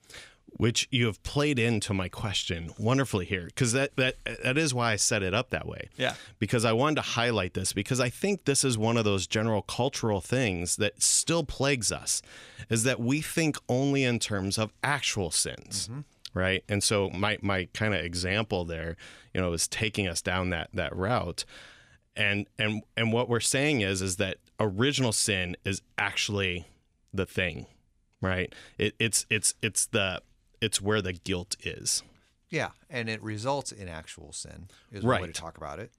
Which you have played into my question wonderfully here. Cause that, that that is why I set it up that way. Yeah. Because I wanted to highlight this because I think this is one of those general cultural things that still plagues us, is that we think only in terms of actual sins. Mm-hmm. Right. And so my my kind of example there, you know, is taking us down that that route. And, and, and what we're saying is, is that original sin is actually the thing, right? It, it's, it's, it's, the, it's where the guilt is. Yeah. And it results in actual sin is right. the way to talk about it.